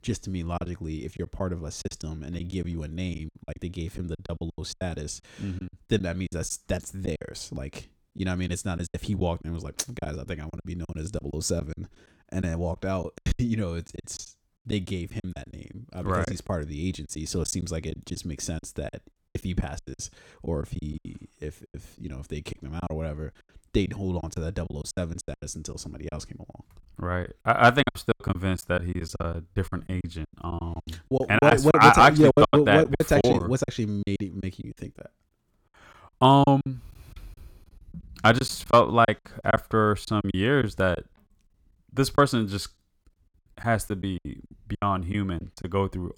just to me logically if you're part of a system and they give you a name like they gave him the double o status mm-hmm. then that means that's, that's theirs like you know what i mean it's not as if he walked in and was like guys i think i want to be known as 007 and then walked out you know it's, it's they gave him that name uh, because right. he's part of the agency so it seems like it just makes sense that if he passes, or if he, if, if, you know, if they kick him out or whatever, they'd hold on to that 007 status until somebody else came along. Right. I, I think I'm still convinced that he is a different agent. Um, well, what's actually what's actually made it making you think that? Um, I just felt like after some years that this person just has to be beyond human to go through